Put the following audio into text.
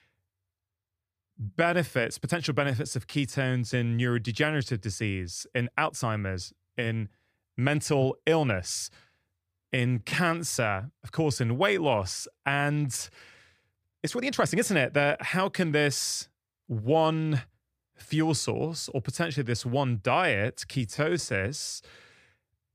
Benefits, potential benefits of ketones in neurodegenerative disease, in Alzheimer's, in mental illness, in cancer, of course, in weight loss. And it's really interesting, isn't it? That how can this one fuel source or potentially this one diet, ketosis,